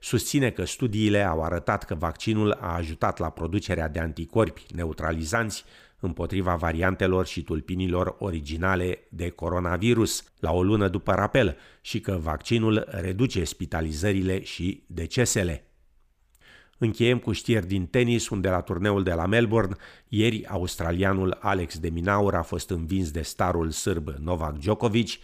susține că studiile au arătat că vaccinul a ajutat la producerea de anticorpi neutralizanți, împotriva variantelor și tulpinilor originale de coronavirus la o lună după rapel și că vaccinul reduce spitalizările și decesele. Încheiem cu știri din tenis unde la turneul de la Melbourne, ieri australianul Alex de Minaur a fost învins de starul sârb Novak Djokovic,